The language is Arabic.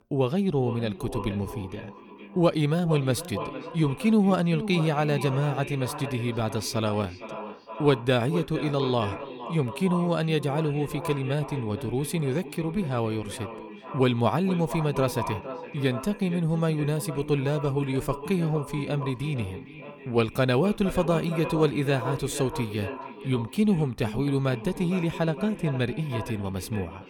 وغيره من الكتب المفيده. وإمام المسجد يمكنه أن يلقيه على جماعة مسجده بعد الصلوات، والداعية إلى الله يمكنه أن يجعله في كلمات ودروس يذكر بها ويرشد، والمعلم في مدرسته ينتقي منه ما يناسب طلابه ليفقههم في أمر دينهم، والقنوات الفضائية والإذاعات الصوتية يمكنهم تحويل مادته لحلقات مرئية ومسموعة،